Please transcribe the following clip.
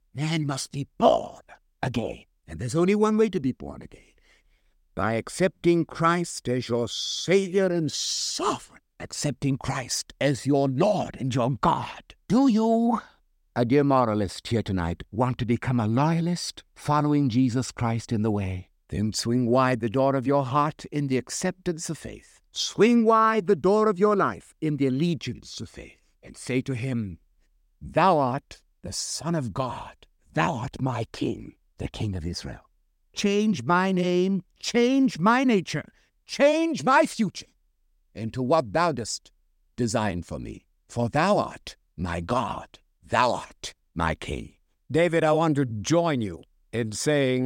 Man must be born. Again. And there's only one way to be born again. By accepting Christ as your Savior and Sovereign. Accepting Christ as your Lord and your God. Do you, a dear moralist here tonight, want to become a loyalist, following Jesus Christ in the way? Then swing wide the door of your heart in the acceptance of faith. Swing wide the door of your life in the allegiance of faith. And say to him, Thou art the Son of God, thou art my King. The King of Israel, change my name, change my nature, change my future into what thou dost design for me. For thou art my God; thou art my King. David, I want to join you in